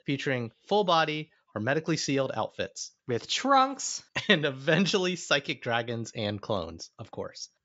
featuring full body hermetically sealed outfits with trunks and eventually psychic dragons and clones. of course,